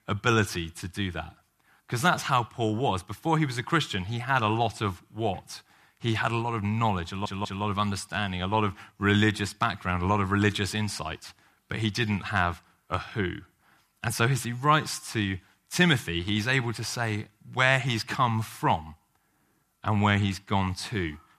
ability to do that. because that's how Paul was. Before he was a Christian, he had a lot of "what." He had a lot of knowledge, a lot of understanding, a lot of religious background, a lot of religious insight, but he didn't have a "who. And so as he writes to Timothy, he's able to say where he's come from and where he's gone to,